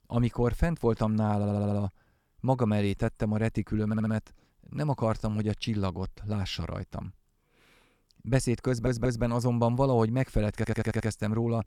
Amikor fent voltam nála, magam elé tettem a retikülömet, nem akartam, hogy a csillagot lássa rajtam. Beszéd közben azonban valahogy megfeledkeztem róla,